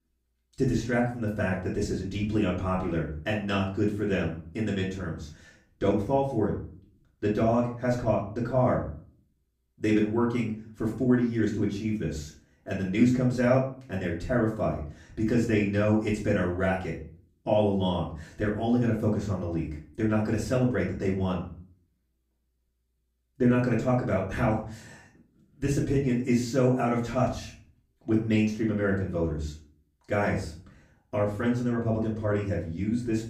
to distract from the fact that this is deeply unpopular and not good for them in the midterms. Don't fall for it. The dog has caught the car. They've been working for 40 years to achieve this. And the news comes out and they're terrified because they know it's been a racket all along. They're only going to focus on the leak. They're not going to celebrate that they won. They're not going to talk about how this opinion is so out of touch with mainstream American voters. Guys, our friends in the Republican Party have used this